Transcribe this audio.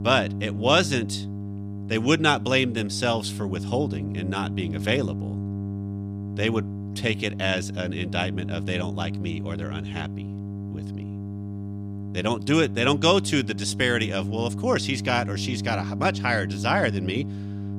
But it wasn't, they would not blame themselves for withholding and not being available. They would take it as an indictment of they don't like me or they're unhappy with me. They don't do it, they don't go to the disparity of, well, of course, he's got or she's got a much higher desire than me.